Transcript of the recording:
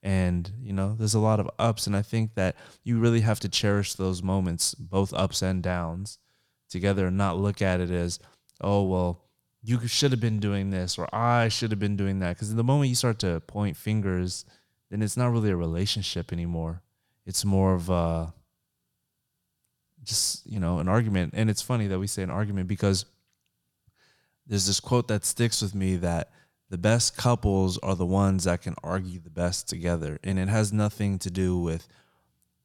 And, you know, there's a lot of ups. And I think that you really have to cherish those moments, both ups and downs. Together and not look at it as, oh well, you should have been doing this or I should have been doing that. Because the moment you start to point fingers, then it's not really a relationship anymore. It's more of a, just you know, an argument. And it's funny that we say an argument because there's this quote that sticks with me that the best couples are the ones that can argue the best together, and it has nothing to do with